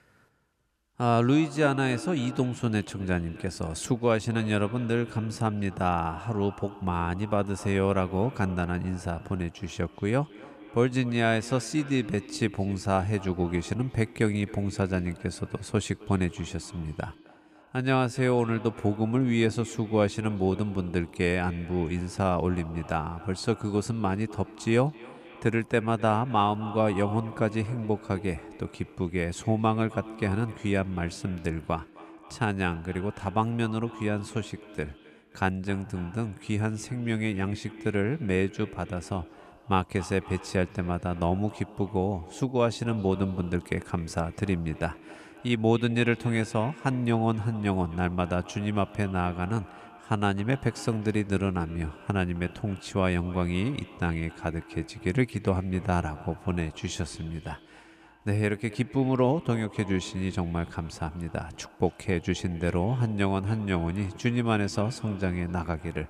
아 루이지아나에서 이동순 해청자님께서 수고하시는 여러분들 감사합니다. 하루 복 많이 받으세요라고 간단한 인사 보내주셨고요. 버지니아에서 CD 배치 봉사해주고 계시는 백경희 봉사자님께서도 소식 보내주셨습니다. 안녕하세요. 오늘도 복음을 위해서 수고하시는 모든 분들께 안부 인사 올립니다. 벌써 그곳은 많이 덥지요? 들을 때마다 마음과 영혼까지 행복하게 또 기쁘게 소망을 갖게 하는 귀한 말씀들과 찬양 그리고 다방면으로 귀한 소식들, 간증 등등 귀한 생명의 양식들을 매주 받아서 마켓에 배치할 때마다 너무 기쁘고 수고하시는 모든 분들께 감사드립니다. 이 모든 일을 통해서 한 영혼 한 영혼 날마다 주님 앞에 나아가는 하나님의 백성들이 늘어나며 하나님의 통치와 영광이 이 땅에 가득해지기를 기도합니다라고 보내 주셨습니다. 네, 이렇게 기쁨으로 동역해 주시니 정말 감사합니다. 축복해 주신 대로 한 영혼 한 영혼이 주님 안에서 성장해